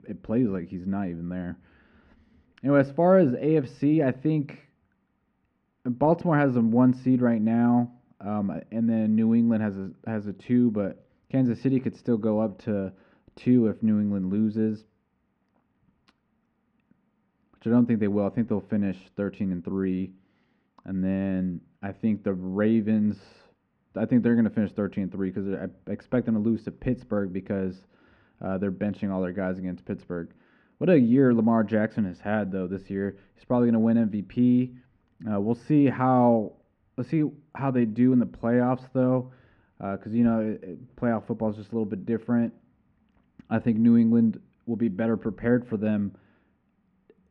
it plays like he's not even there. Anyway, as far as AFC, I think Baltimore has a one seed right now, um, and then New England has a, has a two, but Kansas City could still go up to two if New England loses i don't think they will i think they'll finish 13 and 3 and then i think the ravens i think they're going to finish 13 3 because i expect them to lose to pittsburgh because uh, they're benching all their guys against pittsburgh what a year lamar jackson has had though this year he's probably going to win mvp uh, we'll see how let's see how they do in the playoffs though because uh, you know playoff football is just a little bit different i think new england will be better prepared for them